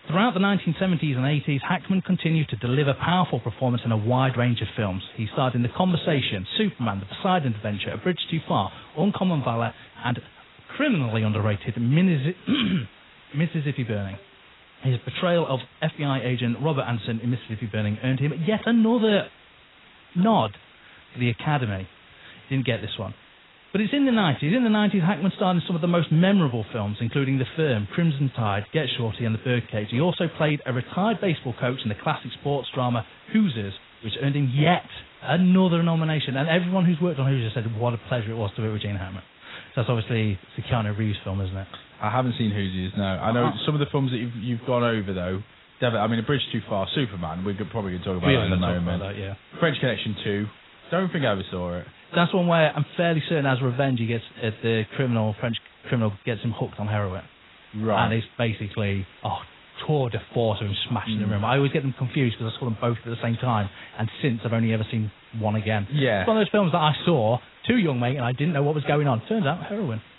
Throughout the 1970s and 80s, Hackman continued to deliver powerful performance in a wide range of films. He starred in The Conversation, Superman, The Poseidon Adventure, A Bridge Too Far, Uncommon Valour, and criminally underrated Miniz- Mississippi Burning his portrayal of fbi agent robert anderson in mississippi burning earned him yet another nod for the academy didn't get this one but it's in the 90s in the 90s hackman starred in some of the most memorable films including the firm crimson tide get shorty and the birdcage he also played a retired baseball coach in the classic sports drama hoosers which earned him yet Another nomination. And everyone who's worked on Hoosier said what a pleasure it was to be with Gene Hammett. So that's obviously Sicano Reeves' film, isn't it? I haven't seen Hoosiers, no. I know uh-huh. some of the films that you've, you've gone over, though. I mean, A Bridge Too Far, Superman. We're probably going to talk about that in a moment. That, yeah. French Connection 2. Don't think I ever saw it. That's one where I'm fairly certain as revenge, he gets at the criminal, French criminal gets him hooked on heroin. Right. And it's basically, oh, Tour de Force, of him smashing mm. the room. I always get them confused because I saw them both at the same time, and since I've only ever seen one again, yeah, it's one of those films that I saw too young, mate, and I didn't know what was going on. Turns out, heroin